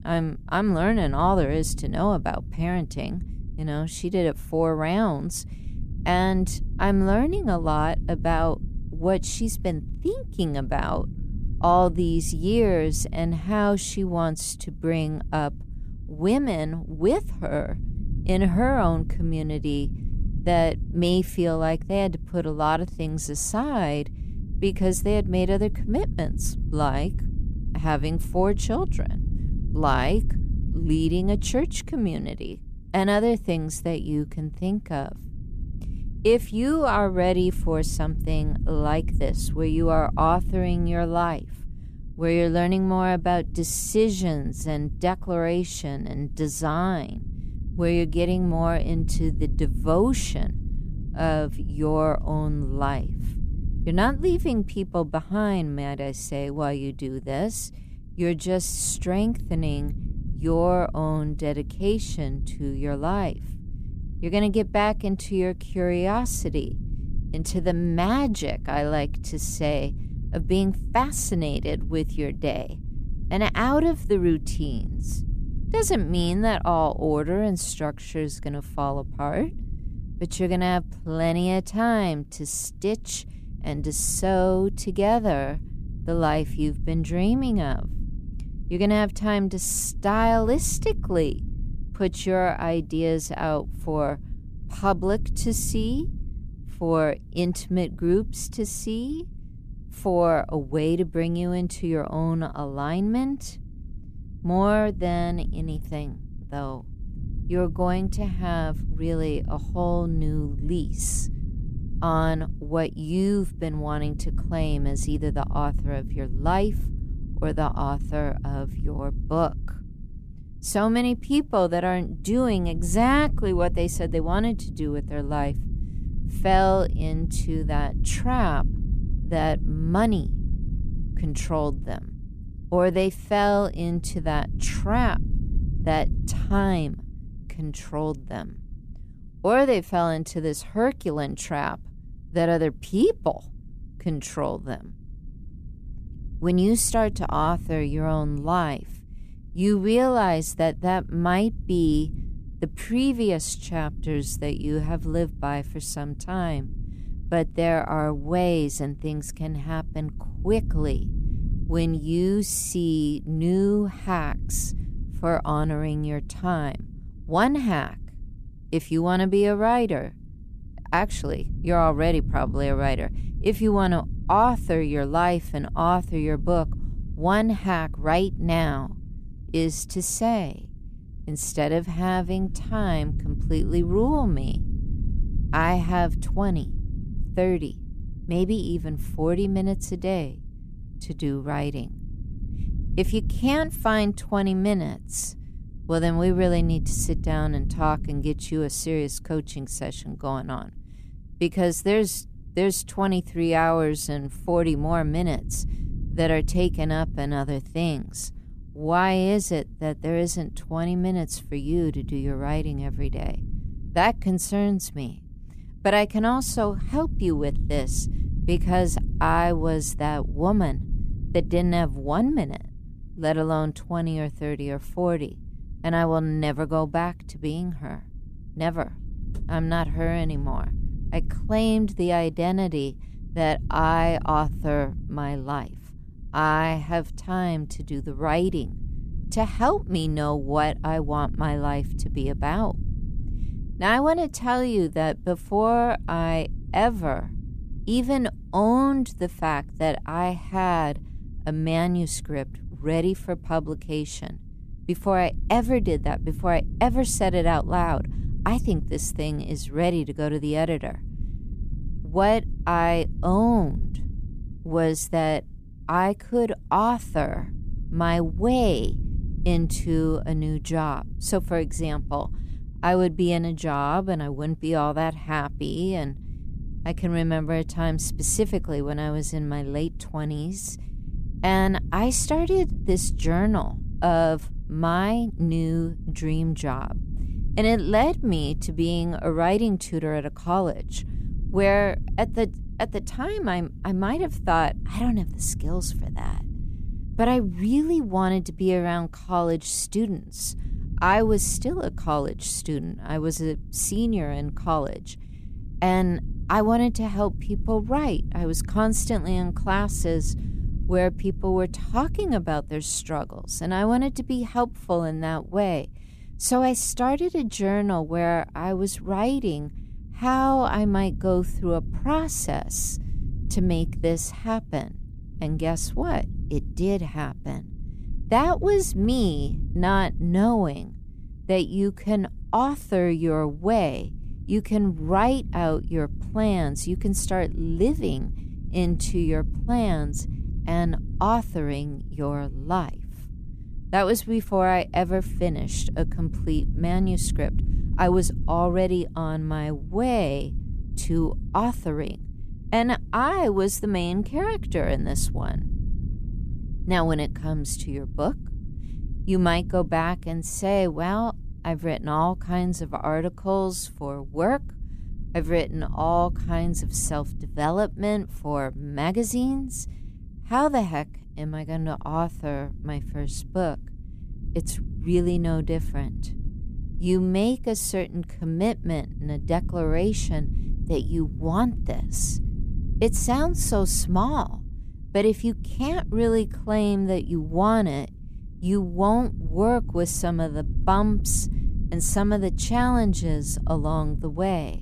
I'm I'm learning all there is to know about parenting. You know, she did it four rounds. And I'm learning a lot about what she's been thinking about all these years and how she wants to bring up women with her in her own community that may feel like they had to put a lot of things aside because they had made other commitments, like having four children, like leading a church community and other things that you can think of if you are ready for something like this where you are authoring your life where you're learning more about decisions and declaration and design where you're getting more into the devotion of your own life. you're not leaving people behind mad i say while you do this you're just strengthening. Your own dedication to your life. You're going to get back into your curiosity, into the magic, I like to say, of being fascinated with your day and out of the routines. Doesn't mean that all order and structure is going to fall apart, but you're going to have plenty of time to stitch and to sew together the life you've been dreaming of. You're going to have time to stylistically put your ideas out for public to see, for intimate groups to see, for a way to bring you into your own alignment. More than anything, though, you're going to have really a whole new lease on what you've been wanting to claim as either the author of your life. The author of your book. So many people that aren't doing exactly what they said they wanted to do with their life fell into that trap that money controlled them, or they fell into that trap that time controlled them, or they fell into this Herculean trap that other people controlled them. When you start to author your own life, you realize that that might be the previous chapters that you have lived by for some time. But there are ways and things can happen quickly when you see new hacks for honoring your time. One hack, if you want to be a writer, actually, you're already probably a writer. If you want to, Author your life and author your book. One hack right now is to say, instead of having time completely rule me, I have 20, 30, maybe even 40 minutes a day to do writing. If you can't find 20 minutes, well, then we really need to sit down and talk and get you a serious coaching session going on because there's there's 23 hours and 40 more minutes that are taken up in other things. Why is it that there isn't 20 minutes for you to do your writing every day? That concerns me. But I can also help you with this because I was that woman that didn't have one minute, let alone 20 or 30 or 40. And I will never go back to being her. Never. I'm not her anymore. I claimed the identity that I author my life. I have time to do the writing to help me know what I want my life to be about. Now, I want to tell you that before I ever even owned the fact that I had a manuscript ready for publication, before I ever did that, before I ever said it out loud. I think this thing is ready to go to the editor. What I owned was that I could author my way into a new job. So, for example, I would be in a job and I wouldn't be all that happy. And I can remember a time specifically when I was in my late 20s. And I started this journal of my new dream job. And it led me to being a writing tutor at a college where, at the, at the time, I, I might have thought, I don't have the skills for that. But I really wanted to be around college students. I was still a college student, I was a senior in college. And I wanted to help people write. I was constantly in classes where people were talking about their struggles, and I wanted to be helpful in that way. So, I started a journal where I was writing how I might go through a process to make this happen. And guess what? It did happen. That was me not knowing that you can author your way, you can write out your plans, you can start living into your plans and authoring your life. That was before I ever finished a complete manuscript. I was already on my way to authoring, and I was the main character in this one. Now, when it comes to your book, you might go back and say, Well, I've written all kinds of articles for work, I've written all kinds of self development for magazines. How the heck am I going to author my first book? It's really no different. You make a certain commitment and a declaration that you want this. It sounds so small, but if you can't really claim that you want it, you won't work with some of the bumps and some of the challenges along the way.